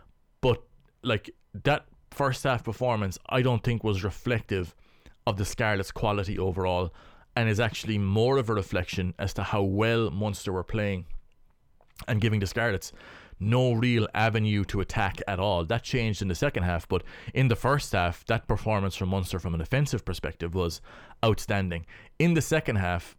But like that first half performance, I don't think was reflective of the Scarlets' quality overall, and is actually more of a reflection as to how well Munster were playing. And giving the Scarlets no real avenue to attack at all. That changed in the second half, but in the first half, that performance from Munster from an offensive perspective was outstanding. In the second half,